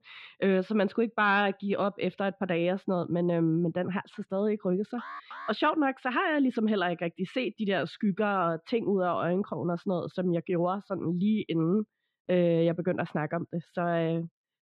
Øh, så man skulle ikke bare give op efter et par dage og sådan noget. Men, øh, men den har så stadig ikke rykket sig. Og sjovt nok, så har jeg ligesom heller ikke rigtig set de der skygger og ting ud af øjenkrogen og sådan noget, som jeg gjorde sådan lige inden øh, jeg begyndte at snakke om det. Så, øh,